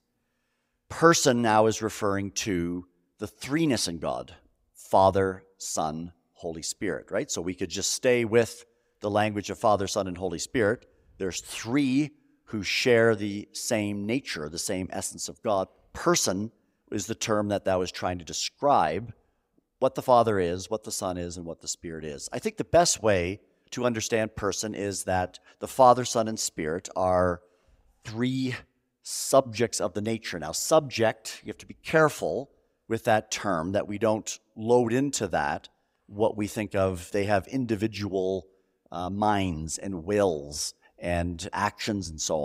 Person now is referring to the threeness in God Father, Son, Holy Spirit, right? So we could just stay with the language of Father, Son, and Holy Spirit. There's three who share the same nature, the same essence of God. Person is the term that thou is trying to describe what the Father is, what the Son is, and what the Spirit is. I think the best way to understand person is that the Father, Son, and Spirit are three subjects of the nature now subject you have to be careful with that term that we don't load into that what we think of they have individual uh, minds and wills and actions and so